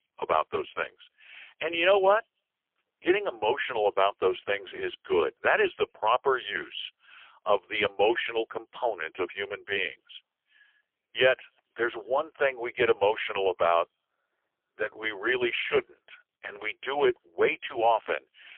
About those things. And you know what? Getting emotional about those things is good. That is the proper use of the emotional component of human beings. Yet, there's one thing we get emotional about that we really shouldn't. And we do it way too often.